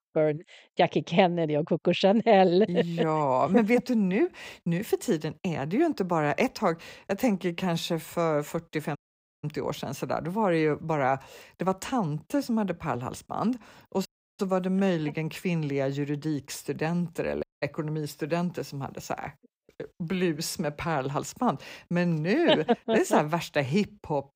Jackie Kennedy och Coco Chanel. Ja, men vet du nu? Nu för tiden är det ju inte bara ett tag. Jag tänker kanske för 40-50 år sedan så där. Då var det ju bara det var tante som hade pärlhalsband och så var det möjligen kvinnliga juridikstudenter eller ekonomistudenter som hade så här blus med pärlhalsband, men nu det är så här värsta